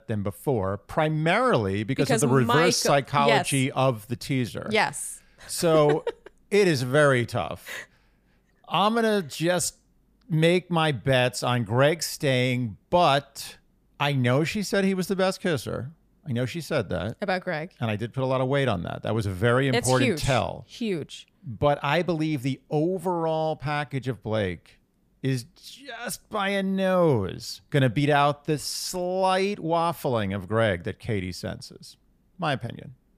than before, primarily because, because of the reverse Mike, psychology yes. of the teaser. Yes. so it is very tough. I'm going to just make my bets on Greg staying, but. I know she said he was the best kisser. I know she said that. About Greg. And I did put a lot of weight on that. That was a very important it's huge. tell. Huge. But I believe the overall package of Blake is just by a nose going to beat out the slight waffling of Greg that Katie senses. My opinion.